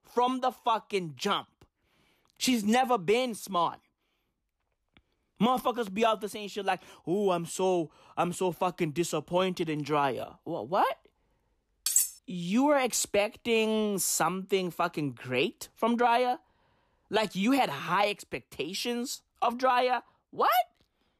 from the fucking jump. She's never been smart. Motherfuckers be out the same shit like, oh I'm so I'm so fucking disappointed in Drya. what? You were expecting something fucking great from Drya? Like you had high expectations of Drya? What?